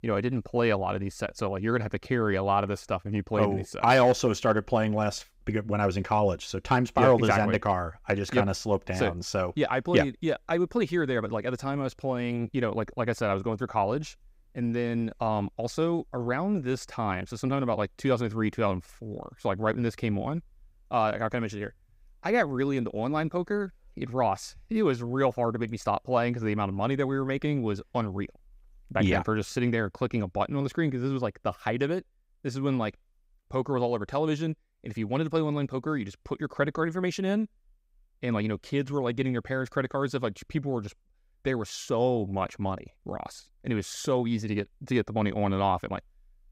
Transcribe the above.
you know, I didn't play a lot of these sets. So like, you're gonna have to carry a lot of this stuff if you play these oh, sets. I also started playing last... Because when I was in college, so time spiraled the exactly. right. car I just yep. kind of sloped down. So, so yeah, I played. Yeah, yeah I would play here, or there, but like at the time I was playing, you know, like like I said, I was going through college, and then um, also around this time, so sometime about like two thousand three, two thousand four. So like right when this came on, uh, like I got kind of mentioned here. I got really into online poker. Ross, it was real hard to make me stop playing because the amount of money that we were making was unreal. Back yeah. then, for just sitting there and clicking a button on the screen, because this was like the height of it. This is when like poker was all over television. And if you wanted to play online poker, you just put your credit card information in, and like you know, kids were like getting their parents' credit cards. If like people were just, there was so much money, Ross, and it was so easy to get to get the money on and off. And like,